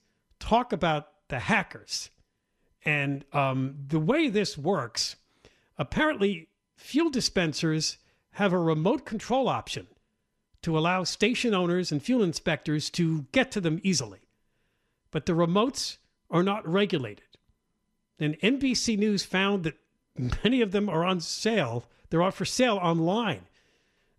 talk about the hackers. And um, the way this works, apparently, fuel dispensers have a remote control option to allow station owners and fuel inspectors to get to them easily. But the remotes are not regulated. And NBC News found that many of them are on sale. They're off for sale online